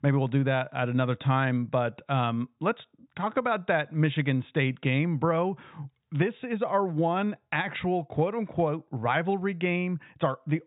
maybe we'll do that at another time. But um, let's talk about that Michigan State game, bro. This is our one actual "quote unquote" rivalry game. It's our the